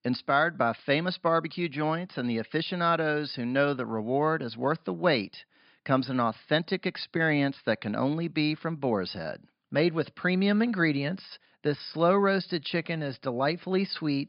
Inspired by famous barbecue joints and the aficionados who know the reward is worth the wait, comes an authentic experience that can only be from Boar's Head. Made with premium ingredients, this slow roasted chicken is delightfully sweet